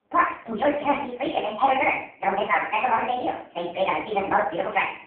Plus, enjoy guaranteed free shipping and returns. Don't miss our special Mother's Day deals. Save big on the season's most beautiful trends.